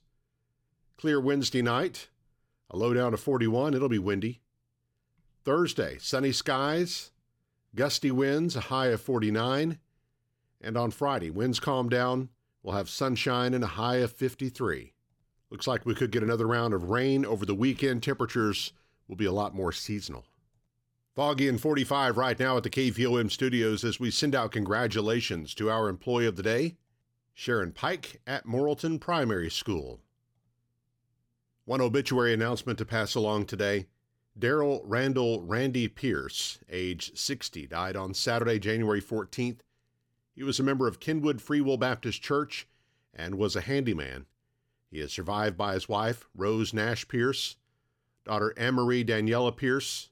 Clear Wednesday night, a low down to 41, it'll be windy. Thursday, sunny skies, gusty winds, a high of 49. And on Friday, winds calm down, we'll have sunshine and a high of 53. Looks like we could get another round of rain over the weekend. Temperatures will be a lot more seasonal. Foggy 45 right now at the KVOM studios as we send out congratulations to our employee of the day, Sharon Pike at Morrilton Primary School. One obituary announcement to pass along today. Daryl Randall Randy Pierce, age 60, died on Saturday, January 14th. He was a member of Kenwood Free Will Baptist Church and was a handyman. He is survived by his wife, Rose Nash Pierce, daughter Amory Daniela Pierce